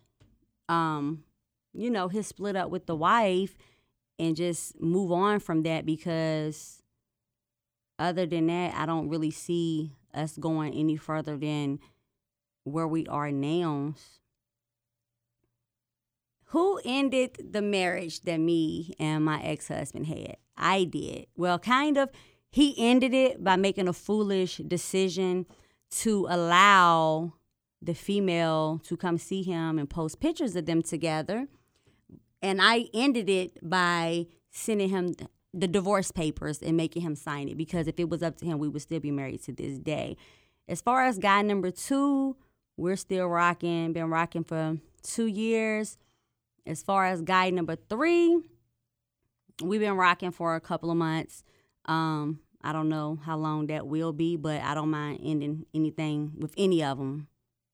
um you know his split up with the wife and just move on from that because other than that i don't really see us going any further than where we are now who ended the marriage that me and my ex-husband had i did well kind of he ended it by making a foolish decision to allow the female to come see him and post pictures of them together. And I ended it by sending him the divorce papers and making him sign it because if it was up to him, we would still be married to this day. As far as guy number two, we're still rocking, been rocking for two years. As far as guy number three, we've been rocking for a couple of months. Um, I don't know how long that will be, but I don't mind ending anything with any of them.